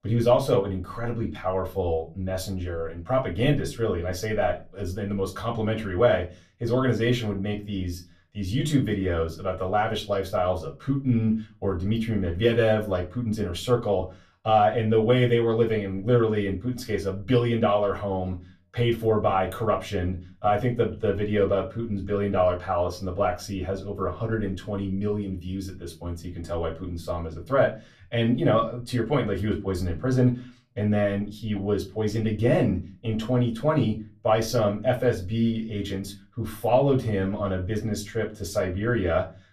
But he was also an incredibly powerful messenger and propagandist really and I say that as in the most complimentary way. his organization would make these these YouTube videos about the lavish lifestyles of Putin or Dmitry Medvedev, like Putin's inner circle uh, and the way they were living and literally in Putin's case, a billion dollar home paid for by corruption uh, i think the, the video about putin's billion dollar palace in the black sea has over 120 million views at this point so you can tell why putin saw him as a threat and you know to your point like he was poisoned in prison and then he was poisoned again in 2020 by some fsb agents who followed him on a business trip to siberia